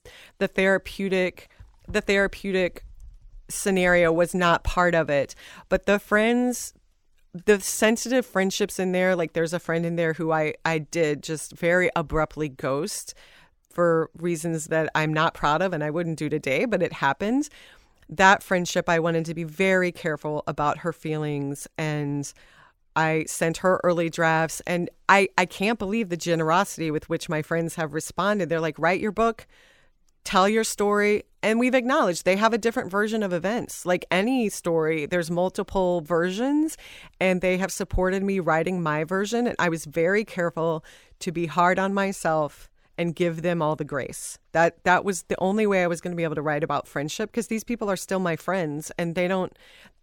the therapeutic the therapeutic scenario was not part of it but the friends the sensitive friendships in there like there's a friend in there who i i did just very abruptly ghost for reasons that i'm not proud of and i wouldn't do today but it happened that friendship, I wanted to be very careful about her feelings, and I sent her early drafts. And I, I can't believe the generosity with which my friends have responded. They're like, "Write your book, tell your story." And we've acknowledged they have a different version of events, like any story. There's multiple versions, and they have supported me writing my version, and I was very careful to be hard on myself. And give them all the grace that that was the only way I was going to be able to write about friendship because these people are still my friends, and they don't